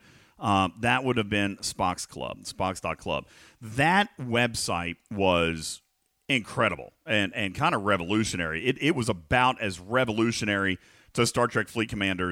Um, that would have been Spox Spock's Club, Spock's.club. That website was incredible and, and kind of revolutionary. It, it was about as revolutionary to Star Trek Fleet